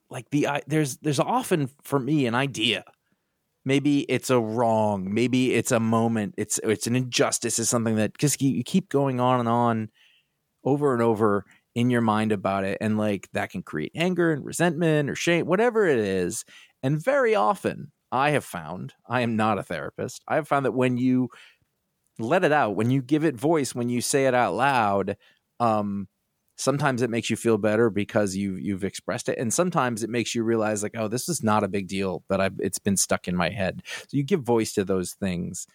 like the, I, there's, there's often for me an idea Maybe it's a wrong. Maybe it's a moment. It's it's an injustice. Is something that because you keep going on and on, over and over in your mind about it, and like that can create anger and resentment or shame, whatever it is. And very often, I have found I am not a therapist. I have found that when you let it out, when you give it voice, when you say it out loud. Um, Sometimes it makes you feel better because you've you've expressed it, and sometimes it makes you realize like, oh, this is not a big deal, but I've, it's been stuck in my head. So you give voice to those things,